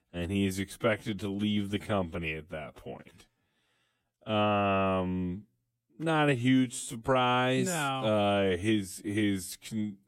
and he's expected to leave the company at that point. Um, not a huge surprise. No. Uh, his his